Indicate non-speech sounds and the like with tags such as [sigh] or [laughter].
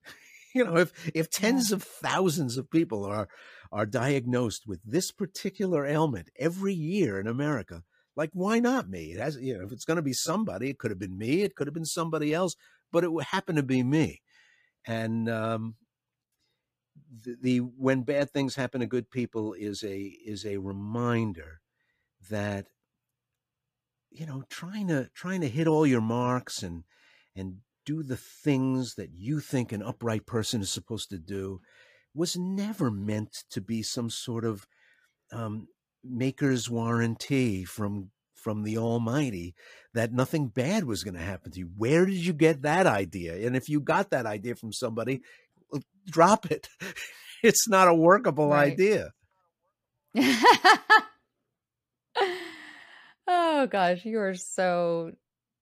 you know, if if tens of thousands of people are are diagnosed with this particular ailment every year in America, like why not me? It has you know, if it's going to be somebody, it could have been me. It could have been somebody else, but it would happen to be me. And um, the the when bad things happen to good people is a is a reminder that you know trying to trying to hit all your marks and and. Do the things that you think an upright person is supposed to do was never meant to be some sort of um, maker's warranty from from the Almighty that nothing bad was going to happen to you. Where did you get that idea? And if you got that idea from somebody, drop it. It's not a workable right. idea. [laughs] oh gosh, you are so